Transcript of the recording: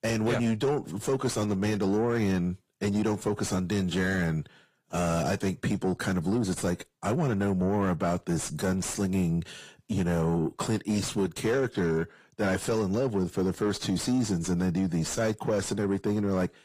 And when yeah. you don't focus on the Mandalorian and you don't focus on Din Djarin, uh, I think people kind of lose. It's like, I want to know more about this gunslinging, you know, Clint Eastwood character that I fell in love with for the first two seasons. And they do these side quests and everything. And they're like,